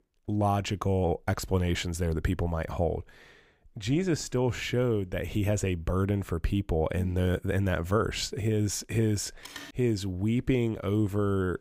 logical explanations there that people might hold. Jesus still showed that he has a burden for people in the in that verse his his his weeping over